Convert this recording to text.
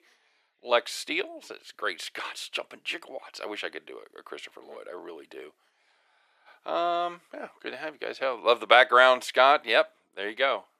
Lex Steele says great Scott's jumping jigowts. I wish I could do it or Christopher Lloyd. I really do. Um, yeah, good to have you guys. Hell love the background, Scott. Yep. There you go.